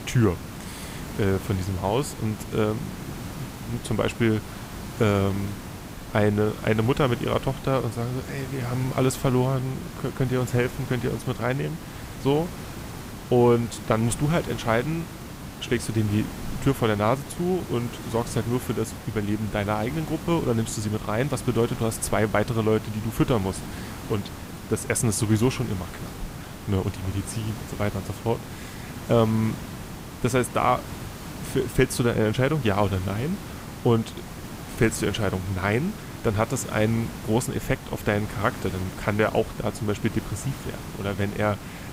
Tür äh, von diesem Haus. Und ähm, zum Beispiel ähm, eine, eine Mutter mit ihrer Tochter und sagen so: Ey, wir haben alles verloren. Könnt ihr uns helfen? Könnt ihr uns mit reinnehmen? So. Und dann musst du halt entscheiden schlägst du denen die Tür vor der Nase zu und sorgst halt nur für das Überleben deiner eigenen Gruppe oder nimmst du sie mit rein? Was bedeutet, du hast zwei weitere Leute, die du füttern musst und das Essen ist sowieso schon immer knapp ne? und die Medizin und so weiter und so fort. Ähm, das heißt, da fällst du dann eine Entscheidung, ja oder nein und Fällst du die Entscheidung nein, dann hat das einen großen Effekt auf deinen Charakter. Dann kann der auch da zum Beispiel depressiv werden. Oder wenn er